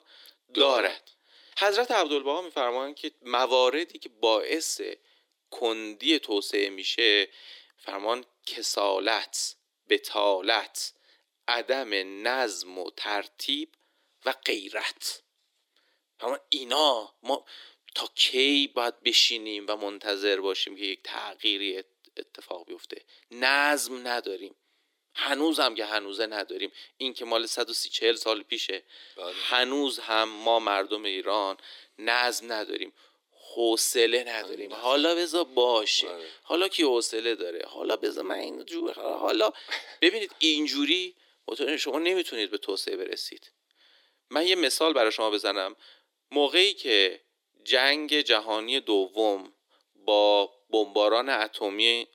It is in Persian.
دارد. حضرت عبدالبها میفرمایند که مواردی که باعث کندی توسعه میشه فرمان کسالت بتالت عدم نظم و ترتیب و غیرت اما اینا ما تا کی باید بشینیم و منتظر باشیم که یک تغییری اتفاق بیفته نظم نداریم هنوز هم که هنوزه نداریم این که مال 130 سال پیشه باید. هنوز هم ما مردم ایران نزد نداریم حوصله نداریم باید. حالا بزا باشه باید. حالا که حوصله داره حالا بزا من اینجور. حالا ببینید اینجوری شما نمیتونید به توسعه برسید من یه مثال برای شما بزنم موقعی که جنگ جهانی دوم با بمباران اتمی